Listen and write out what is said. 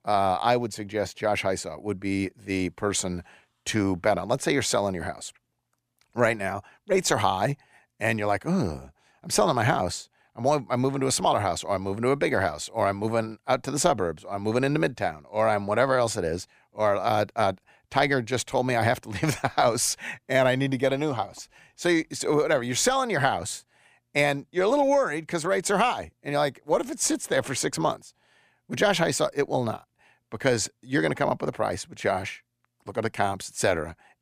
uh, I would suggest Josh Hysa would be the person to bet on. Let's say you're selling your house right now; rates are high, and you're like, "Oh, I'm selling my house. I'm, only, I'm moving to a smaller house, or I'm moving to a bigger house, or I'm moving out to the suburbs, or I'm moving into Midtown, or I'm whatever else it is." Or uh, uh, Tiger just told me I have to leave the house, and I need to get a new house. So, you, so whatever you're selling your house. And you're a little worried because rates are high. And you're like, what if it sits there for six months? With well, Josh, I saw it will not because you're going to come up with a price with Josh, look at the comps, etc.